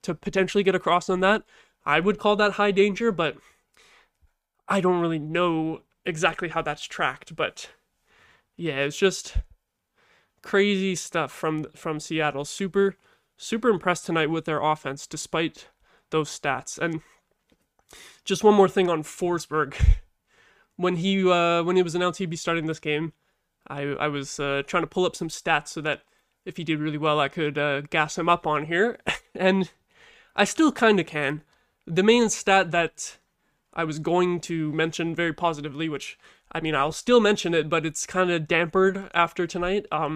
to potentially get across on that, I would call that high danger. But I don't really know exactly how that's tracked but yeah it's just crazy stuff from from Seattle super super impressed tonight with their offense despite those stats and just one more thing on Forsberg when he uh, when he was an LTB starting this game i i was uh, trying to pull up some stats so that if he did really well i could uh, gas him up on here and i still kind of can the main stat that I was going to mention very positively, which I mean I'll still mention it, but it's kind of dampered after tonight. Um,